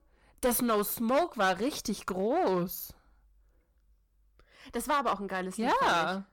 Das No-Smoke war richtig groß. Das war aber auch ein geiles Ja.